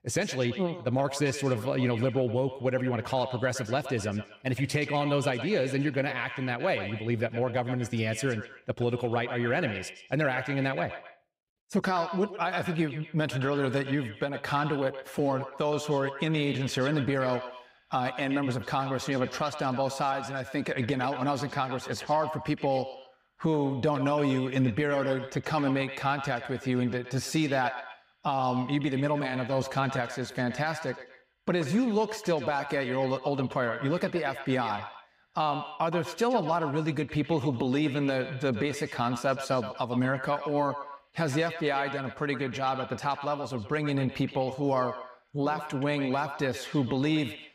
essentially oh. the marxist sort of you know liberal woke whatever you want to call it progressive leftism and if you take on those ideas then you're going to act in that way and you believe that more government is the answer and the political right are your enemies and they're acting in that way so, Kyle, what, I think you mentioned earlier that you've been a conduit for those who are in the agency or in the bureau uh, and members of Congress. You have a trust on both sides, and I think again, I, when I was in Congress, it's hard for people who don't know you in the bureau to to come and make contact with you and to to see that um, you'd be the middleman of those contacts is fantastic. But as you look still back at your old old employer, you look at the FBI. um, Are there still a lot of really good people who believe in the the basic concepts of of America, or has the fbi done a pretty good job at the top levels of bringing in people who are left-wing leftists who believe